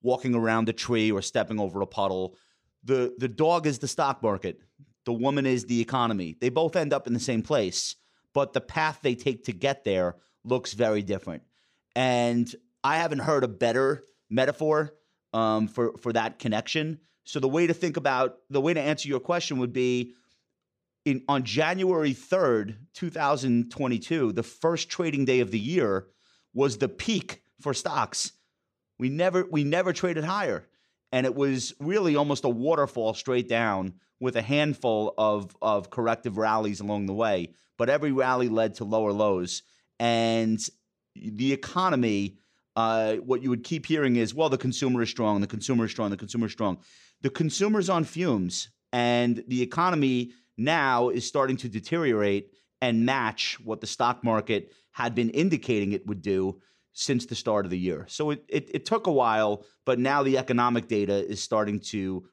walking around a tree or stepping over a puddle, the the dog is the stock market the woman is the economy they both end up in the same place but the path they take to get there looks very different and i haven't heard a better metaphor um, for, for that connection so the way to think about the way to answer your question would be in, on january 3rd 2022 the first trading day of the year was the peak for stocks we never we never traded higher and it was really almost a waterfall straight down with a handful of, of corrective rallies along the way. But every rally led to lower lows. And the economy, uh, what you would keep hearing is, well, the consumer is strong, the consumer is strong, the consumer is strong. The consumer's on fumes. And the economy now is starting to deteriorate and match what the stock market had been indicating it would do. Since the start of the year, so it, it, it took a while, but now the economic data is starting to